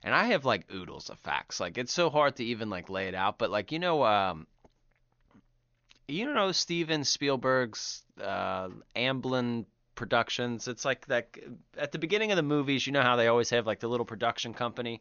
And I have like oodles of facts. Like, it's so hard to even like lay it out. But like, you know, um, you know, Steven Spielberg's uh, Amblin Productions. It's like that at the beginning of the movies. You know how they always have like the little production company?